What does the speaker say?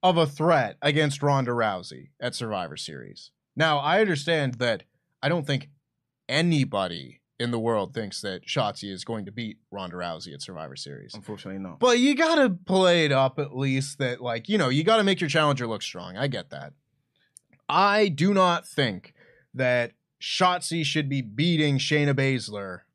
of a threat against Ronda Rousey at Survivor Series. Now I understand that I don't think anybody in the world thinks that Shotzi is going to beat Ronda Rousey at Survivor Series. Unfortunately, not. But you gotta play it up at least that, like you know, you gotta make your challenger look strong. I get that. I do not think that. Shotzi should be beating Shayna Baszler